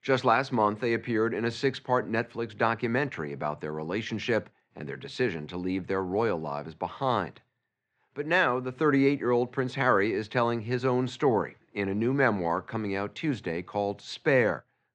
Just last month, they appeared in a six part Netflix documentary about their relationship and their decision to leave their royal lives behind. But now, the 38 year old Prince Harry is telling his own story in a new memoir coming out Tuesday called Spare,